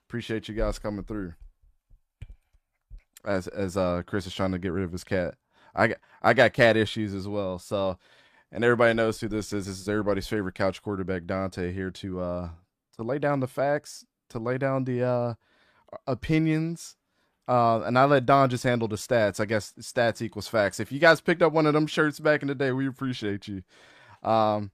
Appreciate you guys coming through as as uh chris is trying to get rid of his cat I got, I got cat issues as well so and everybody knows who this is this is everybody's favorite couch quarterback dante here to uh to lay down the facts to lay down the uh opinions uh and i let don just handle the stats i guess stats equals facts if you guys picked up one of them shirts back in the day we appreciate you um